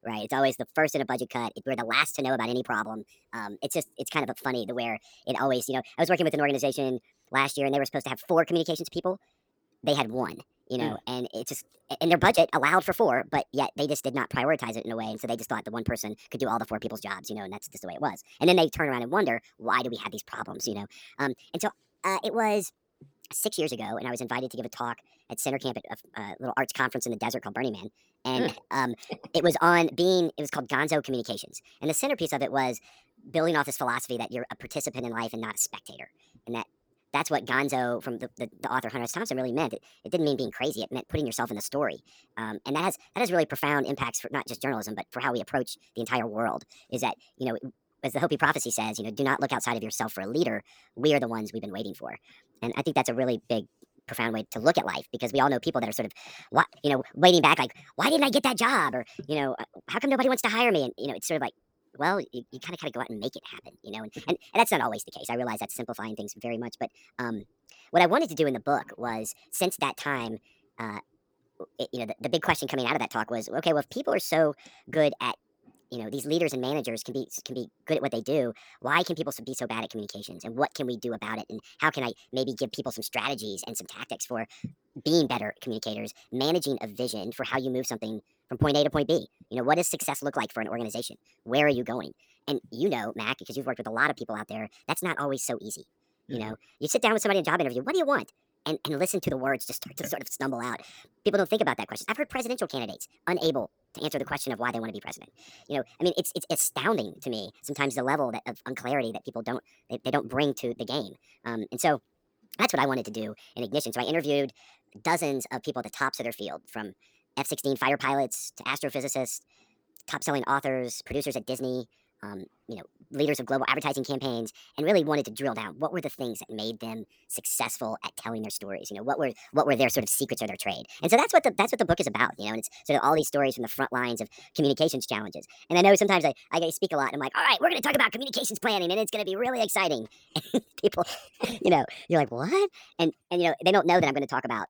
right? It's always the first in a budget cut it, we're the last to know about any problem. Um, it's just, it's kind of a funny the where it always, you know, I was working with an organization last year, and they were supposed to have four communications people. They had one, you know, mm. and it's just and their budget allowed for four, but yet they just did not prioritize it in a way. And so they just thought the one person could do all the four people's jobs, you know, and that's just the way it was. And then they turn around and wonder, why do we have these problems, you know? Um, and so uh, it was six years ago, and I was invited to give a talk at Center Camp at a, a little arts conference in the desert called Burning Man. And mm. um, it was on being. It was called Gonzo Communications, and the centerpiece of it was building off this philosophy that you're a participant in life and not a spectator, and that that's what Gonzo, from the the, the author Hunter S. Thompson, really meant. It, it didn't mean being crazy. It meant putting yourself in the story, um, and that has that has really profound impacts for not just journalism, but for how we approach the entire world. Is that you know as the hopi prophecy says, you know, do not look outside of yourself for a leader. we are the ones we've been waiting for. and i think that's a really big, profound way to look at life because we all know people that are sort of what, you know, waiting back like, why didn't i get that job or, you know, how come nobody wants to hire me and, you know, it's sort of like, well, you kind of kind of go out and make it happen, you know, and, mm-hmm. and, and that's not always the case. i realize that's simplifying things very much, but, um, what i wanted to do in the book was since that time uh, it, you know the, the big question coming out of that talk was okay well if people are so good at you know these leaders and managers can be can be good at what they do why can people be so bad at communications and what can we do about it and how can i maybe give people some strategies and some tactics for being better communicators managing a vision for how you move something from point a to point b you know what does success look like for an organization where are you going and you know mac because you've worked with a lot of people out there that's not always so easy hmm. you know you sit down with somebody in a job interview what do you want and and listen to the words just start to sort of stumble out people don't think about that question i've heard presidential candidates unable to answer the question of why they want to be president, you know, I mean, it's, it's astounding to me sometimes the level that of unclarity that people don't, they, they don't bring to the game. Um, and so that's what I wanted to do in ignition. So I interviewed dozens of people at the tops of their field from F-16 fighter pilots to astrophysicists, top selling authors, producers at Disney um, you know, leaders of global advertising campaigns and really wanted to drill down what were the things that made them successful at telling their stories you know what were what were their sort of secrets or their trade and so that's what the that's what the book is about you know and it's sort of all these stories from the front lines of communications challenges and i know sometimes i i speak a lot and i'm like all right we're going to talk about communications planning and it's going to be really exciting and people you know you're like what and and you know they don't know that i'm going to talk about